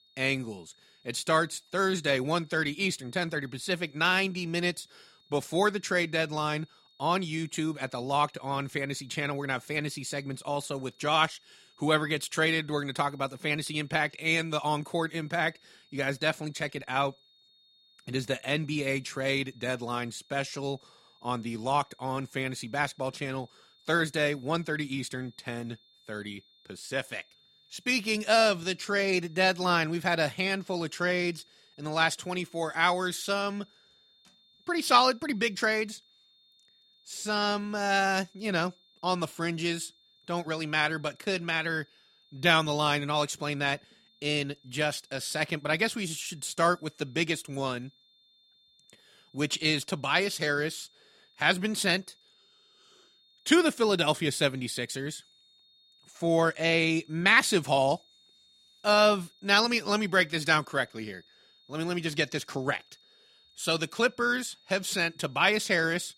angles. It starts Thursday 1:30 Eastern 10:30 Pacific 90 minutes before the trade deadline on YouTube at the Locked On Fantasy channel. We're going to have fantasy segments also with Josh whoever gets traded. We're going to talk about the fantasy impact and the on-court impact. You guys definitely check it out. It is the NBA Trade Deadline Special on the Locked On Fantasy Basketball channel Thursday 1:30 Eastern 10:30 Pacific. Speaking of the trade deadline, we've had a handful of trades in the last 24 hours, some pretty solid, pretty big trades. Some uh, you know, on the fringes don't really matter but could matter down the line and I'll explain that in just a second. But I guess we should start with the biggest one, which is Tobias Harris has been sent to the Philadelphia 76ers for a massive haul of now let me let me break this down correctly here let me let me just get this correct so the clippers have sent Tobias Harris,